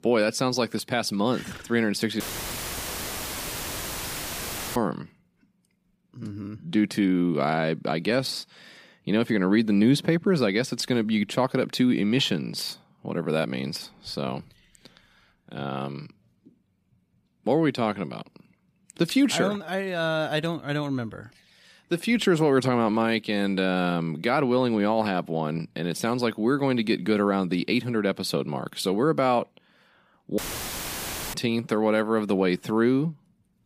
boy, that sounds like this past month, three hundred and sixty warm. hmm Due to I I guess, you know, if you're gonna read the newspapers, I guess it's gonna be you chalk it up to emissions, whatever that means. So um what were we talking about? The future. I don't, I, uh, I don't I don't remember. The future is what we we're talking about, Mike. And um, God willing, we all have one. And it sounds like we're going to get good around the 800 episode mark. So we're about seventeenth or whatever of the way through